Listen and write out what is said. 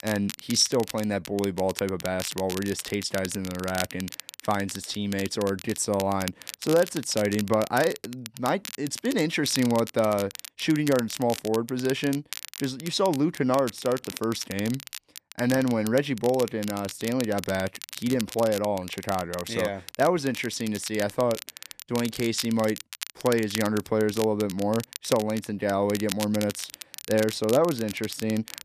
and he's still playing that bully ball type of basketball where he just Tate dives in the rack and finds his teammates or gets to the line. So that's exciting. But I, my, it's been interesting what the shooting guard and small forward position because you saw Luke Kennard start the first game, and then when Reggie Bullock and uh, Stanley got back, he didn't play at all in Chicago. So yeah. that was interesting to see. I thought Dwayne Casey might play his younger players a little bit more. You saw Langston Galloway get more minutes there so that was interesting